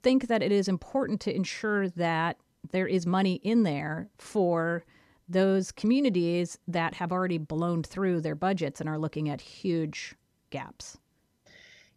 think that it is important to ensure that there is money in there for those communities that have already blown through their budgets and are looking at huge gaps?